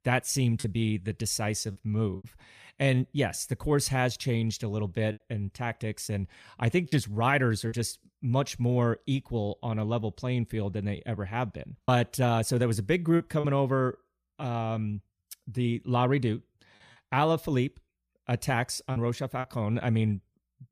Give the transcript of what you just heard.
that seemed to be the decisive move and yes the course has changed a little bit and tactics and I think just riders are just much more equal on a level playing field than they ever have been but uh, so there was a big group coming over um the La Redoute Philippe attacks on Rocha Falcon. I mean